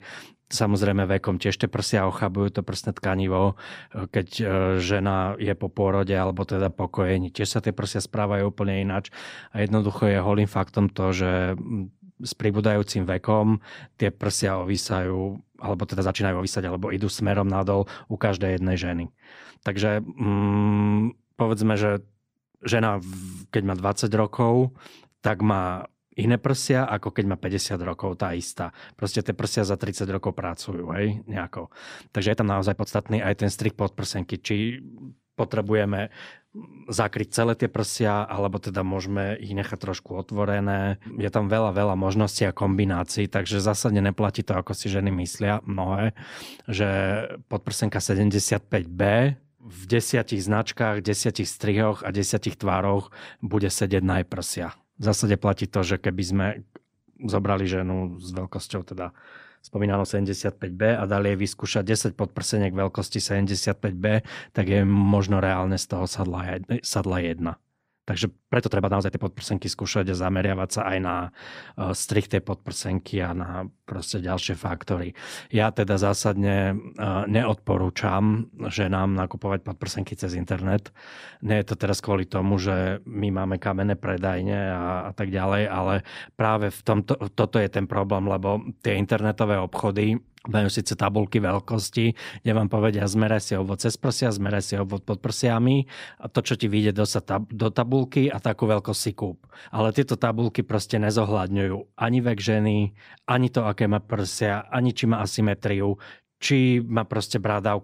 Samozrejme vekom tiež tie prsia ochabujú to prsne tkanivo, keď žena je po pôrode alebo teda po kojení. Tiež sa tie prsia správajú úplne inač. A jednoducho je holým faktom to, že s pribudajúcim vekom tie prsia ovisajú, alebo teda začínajú ovisať, alebo idú smerom nadol u každej jednej ženy. Takže hmm, povedzme, že žena, keď má 20 rokov, tak má iné prsia, ako keď má 50 rokov, tá istá. Proste tie prsia za 30 rokov pracujú, hej, nejako. Takže je tam naozaj podstatný aj ten strik podprsenky. či potrebujeme zakryť celé tie prsia, alebo teda môžeme ich nechať trošku otvorené. Je tam veľa, veľa možností a kombinácií, takže zásadne neplatí to, ako si ženy myslia mnohé, že podprsenka 75B v desiatich značkách, desiatich strihoch a desiatich tvároch bude sedieť najprsia. V zásade platí to, že keby sme zobrali ženu s veľkosťou, teda spomínanou 75B a dali jej vyskúšať 10 podprseniek veľkosti 75B, tak je možno reálne z toho sadla 1. Takže preto treba naozaj tie podprsenky skúšať a zameriavať sa aj na strich podprsenky a na proste ďalšie faktory. Ja teda zásadne neodporúčam, že nám nakupovať podprsenky cez internet. Nie je to teraz kvôli tomu, že my máme kamenné predajne a, a, tak ďalej, ale práve v tomto, toto je ten problém, lebo tie internetové obchody majú síce tabulky veľkosti, kde ja vám povedia, zmeraj si obvod cez prsia, zmeraj si obvod pod prsiami, a to, čo ti vyjde ta, do tabulky a takú veľkosť si kúp. Ale tieto tabulky proste nezohľadňujú ani vek ženy, ani to, aké má prsia, ani či má asymetriu, či má proste